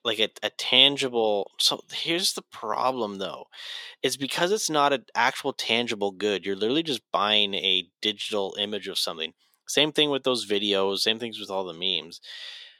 like a, a tangible. So here's the problem, though, is because it's not an actual tangible good. You're literally just buying a digital image of something. Same thing with those videos. Same things with all the memes.